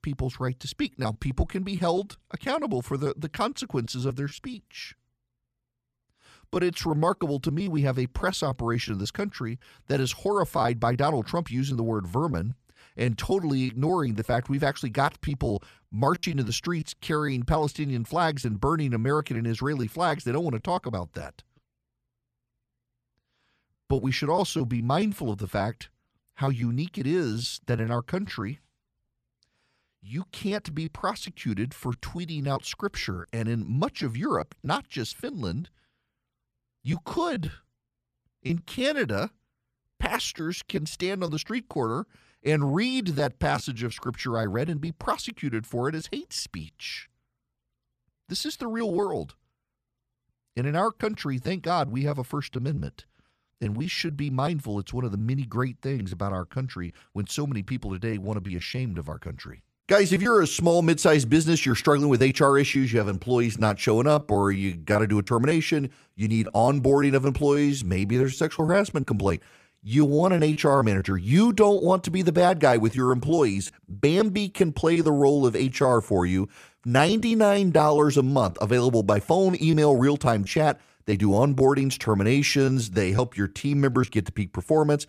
people's right to speak. Now, people can be held accountable for the, the consequences of their speech. But it's remarkable to me we have a press operation in this country that is horrified by Donald Trump using the word vermin and totally ignoring the fact we've actually got people marching to the streets carrying Palestinian flags and burning American and Israeli flags. They don't want to talk about that. But we should also be mindful of the fact. How unique it is that in our country, you can't be prosecuted for tweeting out scripture. And in much of Europe, not just Finland, you could. In Canada, pastors can stand on the street corner and read that passage of scripture I read and be prosecuted for it as hate speech. This is the real world. And in our country, thank God, we have a First Amendment. And we should be mindful it's one of the many great things about our country when so many people today want to be ashamed of our country. Guys, if you're a small, mid sized business, you're struggling with HR issues, you have employees not showing up, or you got to do a termination, you need onboarding of employees, maybe there's a sexual harassment complaint. You want an HR manager. You don't want to be the bad guy with your employees. Bambi can play the role of HR for you. $99 a month, available by phone, email, real time chat. They do onboarding's terminations. They help your team members get to peak performance,